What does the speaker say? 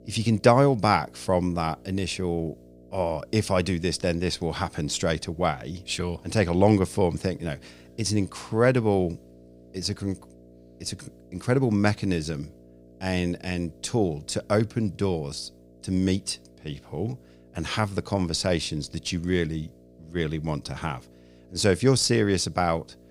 if you can dial back from that initial, or oh, if I do this, then this will happen straight away. Sure. And take a longer form thing. You know, it's an incredible, it's a it's an incredible mechanism and and tool to open doors to meet people and have the conversations that you really really want to have. And so if you're serious about